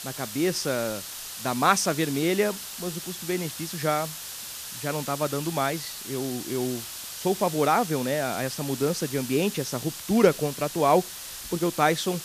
na cabeça da massa vermelha, mas o custo-benefício já. Já não estava dando mais. Eu, eu sou favorável né? a essa mudança de ambiente, essa ruptura contratual, porque o Tyson,